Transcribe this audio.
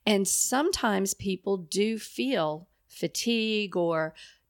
And sometimes people do feel fatigue or